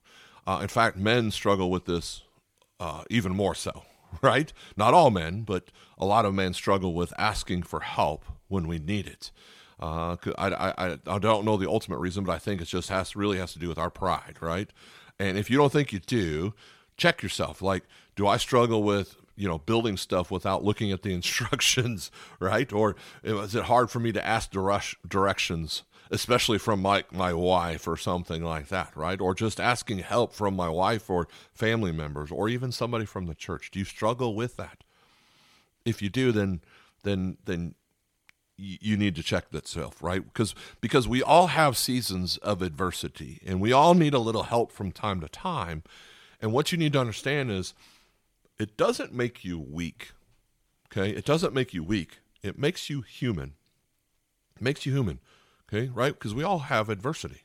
uh, in fact men struggle with this uh, even more so Right, not all men, but a lot of men struggle with asking for help when we need it. Uh, I I I don't know the ultimate reason, but I think it just has really has to do with our pride, right? And if you don't think you do, check yourself. Like, do I struggle with? you know building stuff without looking at the instructions right or is it hard for me to ask directions especially from my, my wife or something like that right or just asking help from my wife or family members or even somebody from the church do you struggle with that if you do then then then you need to check that self right because because we all have seasons of adversity and we all need a little help from time to time and what you need to understand is it doesn't make you weak. Okay? It doesn't make you weak. It makes you human. It makes you human. Okay? Right? Because we all have adversity.